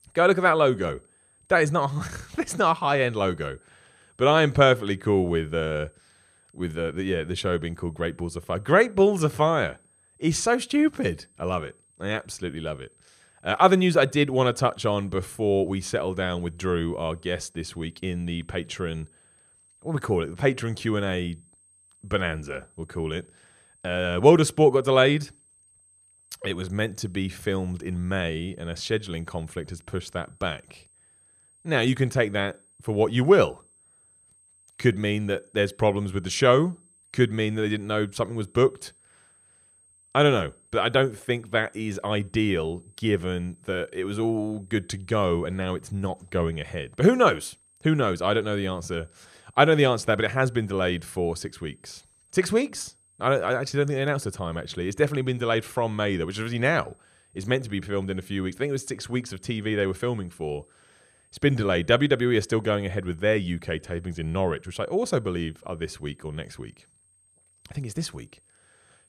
Go look at that logo. That is not. A, that's not a high end logo. But I am perfectly cool with. Uh, with the, the yeah the show being called great balls of fire great balls of fire he's so stupid i love it i absolutely love it uh, other news i did want to touch on before we settle down with drew our guest this week in the patron what do we call it the patron q&a bonanza we'll call it uh, world of sport got delayed it was meant to be filmed in may and a scheduling conflict has pushed that back now you can take that for what you will could mean that there's problems with the show. Could mean that they didn't know something was booked. I don't know, but I don't think that is ideal, given that it was all good to go and now it's not going ahead. But who knows? Who knows? I don't know the answer. I don't know the answer to that. But it has been delayed for six weeks. Six weeks? I, don't, I actually don't think they announced the time. Actually, it's definitely been delayed from May though, which is really now. It's meant to be filmed in a few weeks. I think it was six weeks of TV they were filming for spin delay WWE are still going ahead with their UK tapings in Norwich which I also believe are this week or next week I think it's this week